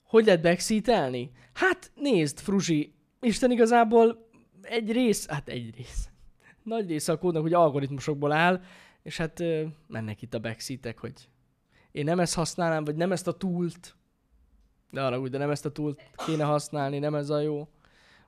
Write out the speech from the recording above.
hogy lehet backseet-elni? Hát nézd, Fruzsi, Isten igazából egy rész, hát egy rész, nagy része a kódnak, hogy algoritmusokból áll, és hát ö, mennek itt a backseatek, hogy én nem ezt használnám, vagy nem ezt a túlt, de arra úgy, de nem ezt a túlt kéne használni, nem ez a jó,